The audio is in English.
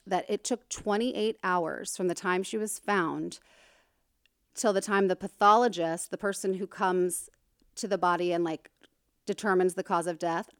that it took 28 hours from the time she was found till the time the pathologist the person who comes to the body and like determines the cause of death